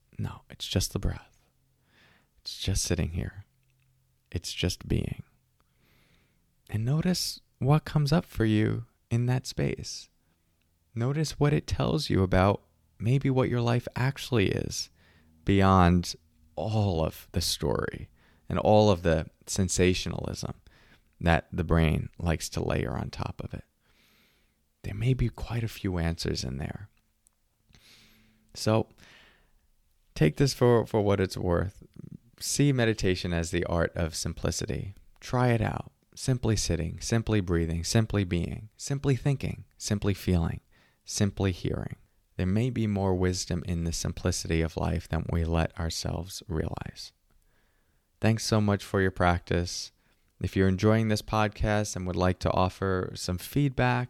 no, it's just the breath. It's just sitting here. It's just being. And notice what comes up for you in that space. Notice what it tells you about maybe what your life actually is beyond all of the story and all of the sensationalism that the brain likes to layer on top of it. There may be quite a few answers in there. So take this for, for what it's worth. See meditation as the art of simplicity. Try it out. Simply sitting, simply breathing, simply being, simply thinking, simply feeling, simply hearing. There may be more wisdom in the simplicity of life than we let ourselves realize. Thanks so much for your practice. If you're enjoying this podcast and would like to offer some